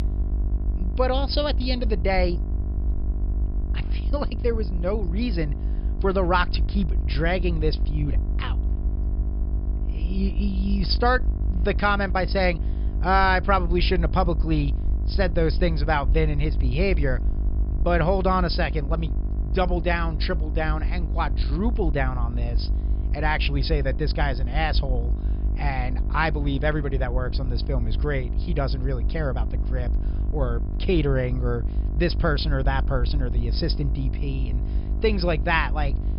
But also at the end of the day, I feel like there was no reason for The Rock to keep dragging this feud out. You start the comment by saying, uh, I probably shouldn't have publicly said those things about Vin and his behavior. But hold on a second. Let me double down, triple down, and quadruple down on this and actually say that this guy's an asshole and i believe everybody that works on this film is great he doesn't really care about the grip or catering or this person or that person or the assistant dp and things like that like